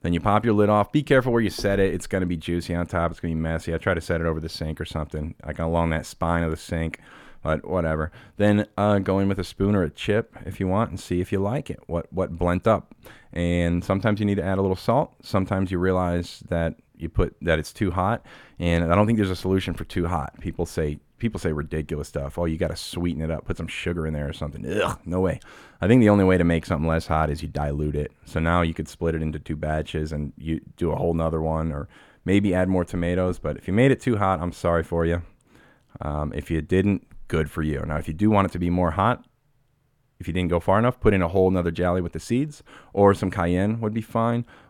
then you pop your lid off. Be careful where you set it. It's gonna be juicy on top. It's gonna to be messy. I try to set it over the sink or something, like along that spine of the sink. But whatever. Then uh, go in with a spoon or a chip if you want and see if you like it. What what blent up? And sometimes you need to add a little salt. Sometimes you realize that you put that it's too hot. And I don't think there's a solution for too hot. People say. People say ridiculous stuff. Oh, you gotta sweeten it up, put some sugar in there or something. Ugh, no way. I think the only way to make something less hot is you dilute it. So now you could split it into two batches and you do a whole nother one, or maybe add more tomatoes. But if you made it too hot, I'm sorry for you. Um, if you didn't, good for you. Now, if you do want it to be more hot, if you didn't go far enough, put in a whole another jelly with the seeds, or some cayenne would be fine,